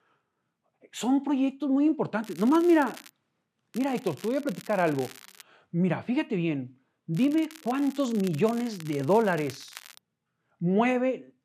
Son proyectos muy importantes. Nomás mira, mira Héctor, te voy a platicar algo. Mira, fíjate bien, dime cuántos millones de dólares mueve